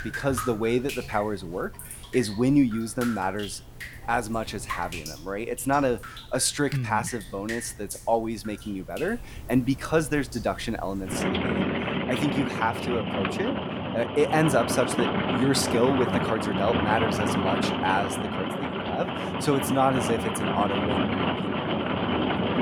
because the way that the powers work is when you use them matters as much as having them, right? It's not a, a strict mm-hmm. passive bonus that's always making you better. And because there's deduction elements to the game, I think you have to approach it. Uh, it ends up such that your skill with the cards you're dealt matters as much as the cards that you have. So it's not as if it's an auto win where you're ping ponging back and